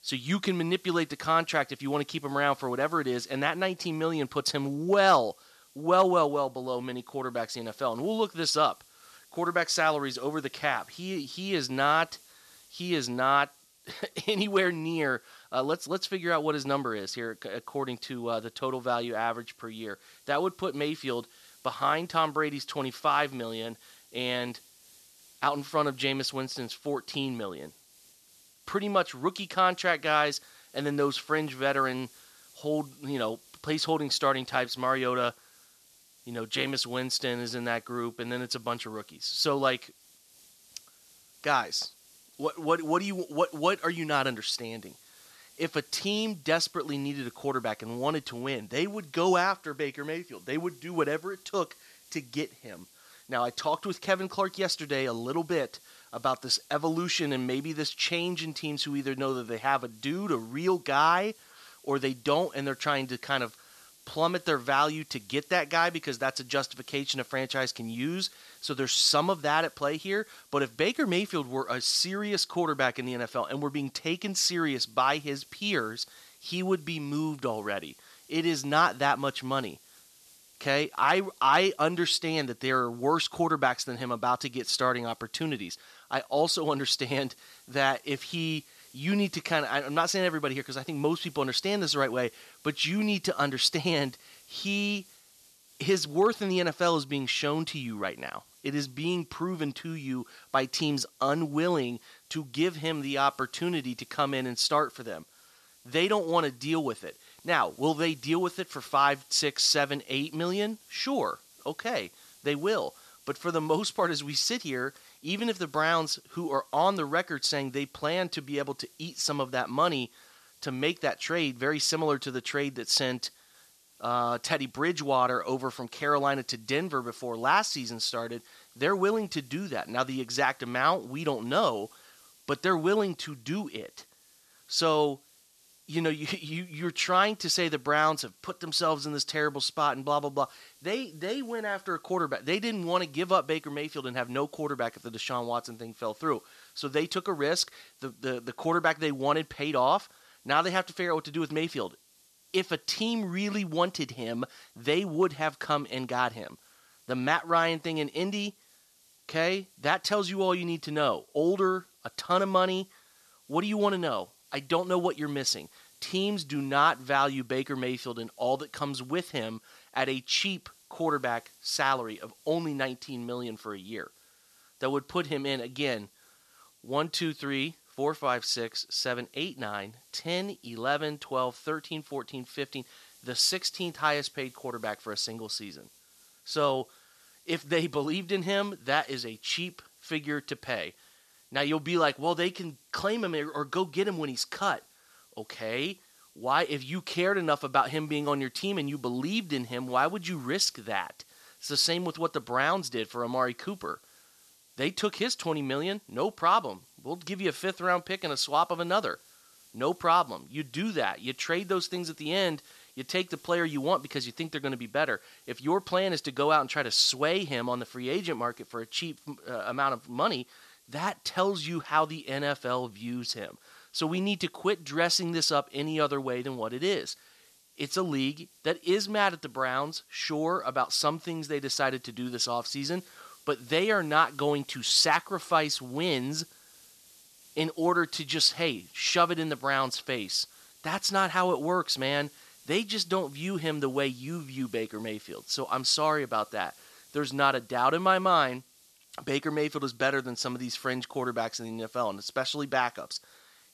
So you can manipulate the contract if you want to keep him around for whatever it is. And that nineteen million puts him well, well, well, well below many quarterbacks in the NFL. And we'll look this up. Quarterback salaries over the cap. He he is not he is not anywhere near uh let's let's figure out what his number is here according to uh the total value average per year. That would put Mayfield behind Tom Brady's twenty-five million and out in front of Jameis Winston's fourteen million. Pretty much rookie contract guys, and then those fringe veteran hold, you know, place holding starting types, Mariota. You know, Jameis Winston is in that group, and then it's a bunch of rookies. So, like, guys, what, what, what, do you, what, what are you not understanding? If a team desperately needed a quarterback and wanted to win, they would go after Baker Mayfield. They would do whatever it took to get him. Now, I talked with Kevin Clark yesterday a little bit about this evolution and maybe this change in teams who either know that they have a dude, a real guy, or they don't, and they're trying to kind of plummet their value to get that guy because that's a justification a franchise can use. So there's some of that at play here, but if Baker Mayfield were a serious quarterback in the NFL and were being taken serious by his peers, he would be moved already. It is not that much money. Okay? I, I understand that there are worse quarterbacks than him about to get starting opportunities i also understand that if he you need to kind of i'm not saying everybody here because i think most people understand this the right way but you need to understand he his worth in the nfl is being shown to you right now it is being proven to you by teams unwilling to give him the opportunity to come in and start for them they don't want to deal with it. Now, will they deal with it for five, six, seven, eight million? Sure. Okay. They will. But for the most part, as we sit here, even if the Browns, who are on the record saying they plan to be able to eat some of that money to make that trade, very similar to the trade that sent uh, Teddy Bridgewater over from Carolina to Denver before last season started, they're willing to do that. Now, the exact amount, we don't know, but they're willing to do it. So. You know, you, you, you're trying to say the Browns have put themselves in this terrible spot and blah, blah, blah. They, they went after a quarterback. They didn't want to give up Baker Mayfield and have no quarterback if the Deshaun Watson thing fell through. So they took a risk. The, the, the quarterback they wanted paid off. Now they have to figure out what to do with Mayfield. If a team really wanted him, they would have come and got him. The Matt Ryan thing in Indy, okay, that tells you all you need to know. Older, a ton of money. What do you want to know? I don't know what you're missing. Teams do not value Baker Mayfield and all that comes with him at a cheap quarterback salary of only 19 million for a year. That would put him in again 1 2 3 4 5 6 7 8 9 10 11 12 13 14 15 the 16th highest paid quarterback for a single season. So, if they believed in him, that is a cheap figure to pay. Now you'll be like, "Well, they can claim him or go get him when he's cut." Okay? Why if you cared enough about him being on your team and you believed in him, why would you risk that? It's the same with what the Browns did for Amari Cooper. They took his 20 million, no problem. We'll give you a 5th round pick and a swap of another. No problem. You do that. You trade those things at the end, you take the player you want because you think they're going to be better. If your plan is to go out and try to sway him on the free agent market for a cheap uh, amount of money, that tells you how the NFL views him. So we need to quit dressing this up any other way than what it is. It's a league that is mad at the Browns, sure, about some things they decided to do this offseason, but they are not going to sacrifice wins in order to just, hey, shove it in the Browns' face. That's not how it works, man. They just don't view him the way you view Baker Mayfield. So I'm sorry about that. There's not a doubt in my mind. Baker Mayfield is better than some of these fringe quarterbacks in the NFL and especially backups.